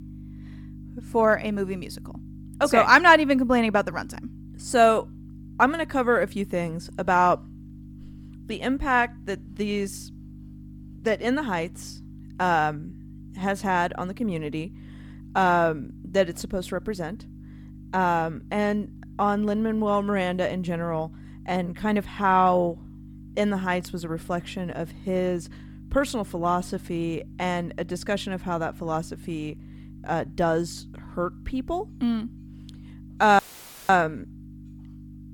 for a movie musical okay so i'm not even complaining about the runtime so i'm gonna cover a few things about the impact that these that In the Heights um, has had on the community um, that it's supposed to represent, um, and on Lin Manuel Miranda in general, and kind of how In the Heights was a reflection of his personal philosophy and a discussion of how that philosophy uh, does hurt people. Mm.